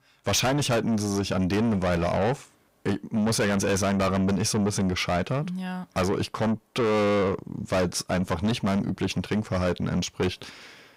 Wahrscheinlich halten sie sich an denen eine Weile auf. Ich muss ja ganz ehrlich sagen, daran bin ich so ein bisschen gescheitert. Ja. Also, ich konnte, weil es einfach nicht meinem üblichen Trinkverhalten entspricht,